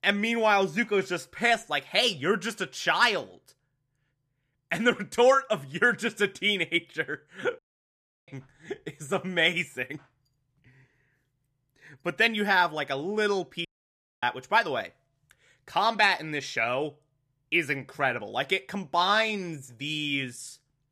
And meanwhile, Zuko's just pissed, like, hey, you're just a child. And the retort of, you're just a teenager, Aang, is amazing. But then you have like a little piece combat, which, by the way, combat in this show is incredible. Like, it combines these.